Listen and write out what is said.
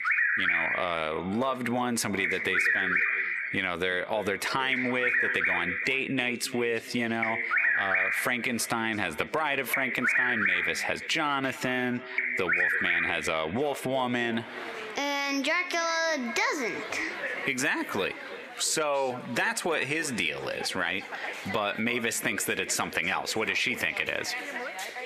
you know, a loved one, somebody that they spend, you know, their all their time with, that they go on date nights with, you know. Uh, frankenstein has the bride of frankenstein. mavis has jonathan. the wolf man has a wolf woman. and dracula doesn't. exactly. so that's what his deal is, right? But Mavis thinks that it's something else. What does she think it is?